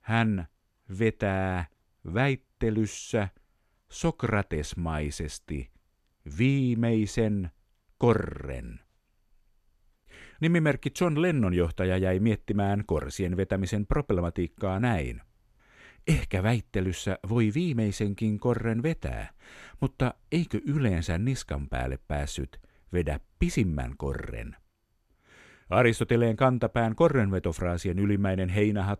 hän vetää väittelyssä sokratesmaisesti viimeisen korren. Nimimerkki John Lennonjohtaja jäi miettimään korsien vetämisen problematiikkaa näin. Ehkä väittelyssä voi viimeisenkin korren vetää, mutta eikö yleensä niskan päälle päässyt vedä pisimmän korren? Aristoteleen kantapään korrenvetofraasien ylimmäinen